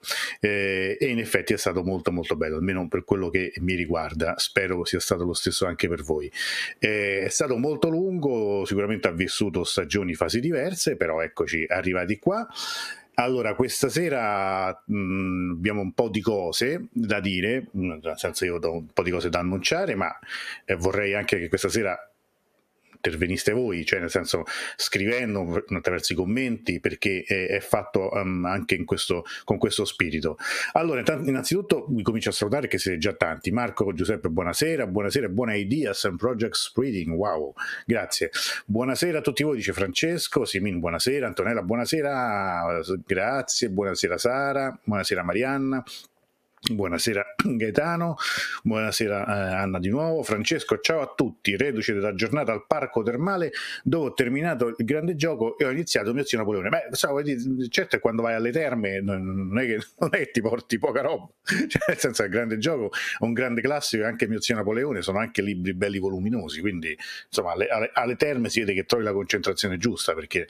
Eh, e in effetti è stato molto, molto bello almeno per quello che mi riguarda. Spero sia stato lo stesso anche per voi. Eh, è stato molto lungo, sicuramente ha vissuto stagioni e fasi diverse. però eccoci arrivati qua. Allora, questa sera mh, abbiamo un po' di cose da dire. Senso, io ho un po' di cose da annunciare, ma eh, vorrei anche che questa sera. Interveniste voi, cioè nel senso scrivendo attraverso i commenti, perché è, è fatto um, anche in questo, con questo spirito. Allora, innanzitutto vi comincio a salutare che siete già tanti. Marco Giuseppe, buonasera, buonasera, buona idea Project Spreading. Wow, grazie. Buonasera a tutti voi, dice Francesco Simin, buonasera, Antonella, buonasera, grazie, buonasera Sara, buonasera Marianna. Buonasera Gaetano, buonasera eh, Anna di nuovo, Francesco, ciao a tutti, reducete la giornata al parco termale dove ho terminato il grande gioco e ho iniziato mio zio Napoleone. Beh, so, dire, certo, è quando vai alle terme non è, che, non è che ti porti poca roba, cioè senza il grande gioco un grande classico è anche mio zio Napoleone, sono anche libri belli voluminosi, quindi insomma alle, alle, alle terme si vede che trovi la concentrazione giusta perché